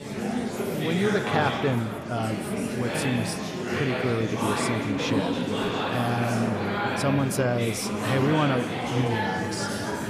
when you're the captain of what seems pretty clearly to be a sinking ship, and someone says, Hey, we want to unionize,